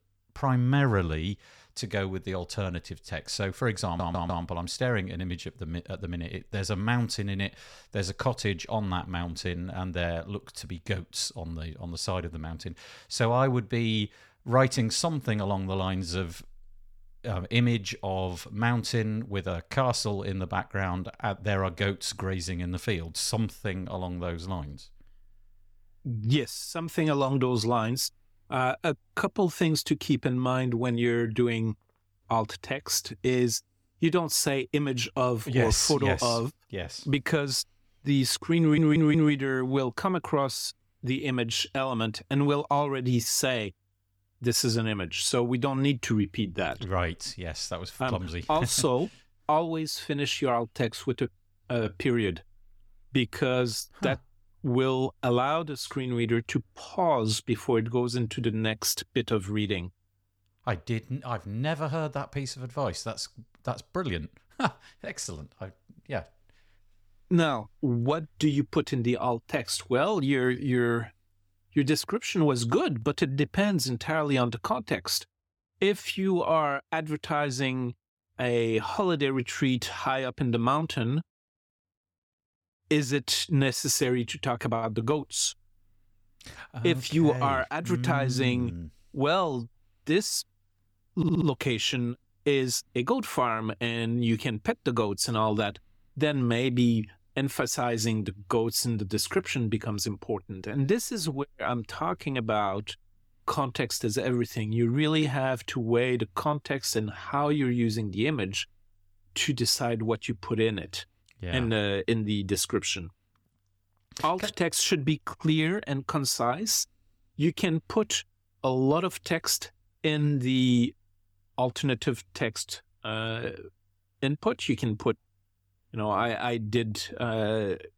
primarily to go with the alternative text so for example i'm staring at an image at the, mi- at the minute it, there's a mountain in it there's a cottage on that mountain and there look to be goats on the on the side of the mountain so i would be Writing something along the lines of uh, image of mountain with a castle in the background. Uh, there are goats grazing in the field. Something along those lines. Yes, something along those lines. Uh, a couple things to keep in mind when you're doing alt text is you don't say image of yes, or photo yes, of Yes. because the screen reader will come across the image element and will already say. This is an image so we don't need to repeat that. Right. Yes, that was clumsy. Um, also, always finish your alt text with a, a period because huh. that will allow the screen reader to pause before it goes into the next bit of reading. I didn't I've never heard that piece of advice. That's that's brilliant. Excellent. I yeah. Now, what do you put in the alt text? Well, you're you're your description was good but it depends entirely on the context. If you are advertising a holiday retreat high up in the mountain, is it necessary to talk about the goats? Okay. If you are advertising, mm. well, this location is a goat farm and you can pet the goats and all that, then maybe Emphasizing the goats in the description becomes important. And this is where I'm talking about context as everything. You really have to weigh the context and how you're using the image to decide what you put in it yeah. in, uh, in the description. Alt okay. text should be clear and concise. You can put a lot of text in the alternative text uh, input. You can put no, I, I did uh,